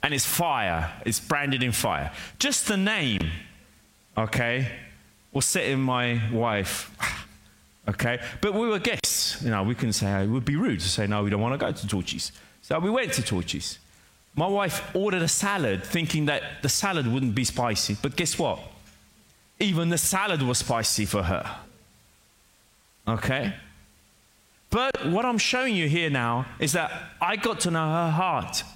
And it's fire; it's branded in fire. Just the name, okay? was sitting my wife, okay? But we were guests, you know. We couldn't say; it would be rude to say no. We don't want to go to Torchies. so we went to Torchies. My wife ordered a salad thinking that the salad wouldn't be spicy. But guess what? Even the salad was spicy for her. Okay? But what I'm showing you here now is that I got to know her heart.